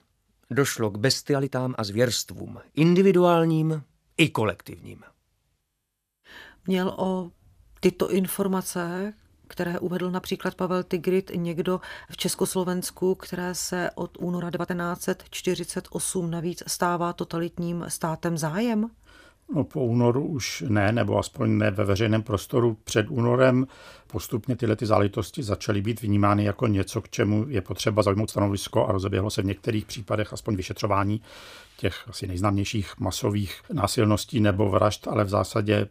došlo k bestialitám a zvěrstvům individuálním i kolektivním. Měl o tyto informace, které uvedl například Pavel Tigrit, někdo v Československu, které se od února 1948 navíc stává totalitním státem zájem? No, po únoru už ne, nebo aspoň ne ve veřejném prostoru. Před únorem postupně tyhle ty záležitosti začaly být vnímány jako něco, k čemu je potřeba zaujmout stanovisko, a rozeběhlo se v některých případech aspoň vyšetřování těch asi nejznámějších masových násilností nebo vražd, ale v zásadě